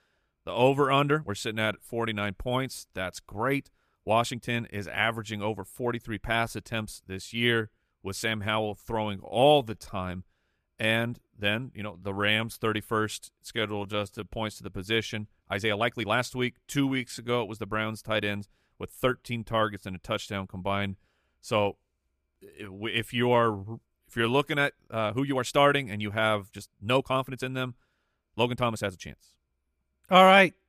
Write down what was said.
the over/under we're sitting at forty-nine points. That's great. Washington is averaging over forty-three pass attempts this year, with Sam Howell throwing all the time. And then, you know, the Rams' thirty-first schedule adjusted points to the position. Isaiah likely last week, two weeks ago, it was the Browns' tight ends with thirteen targets and a touchdown combined. So, if you are if you are looking at uh, who you are starting and you have just no confidence in them, Logan Thomas has a chance. All right.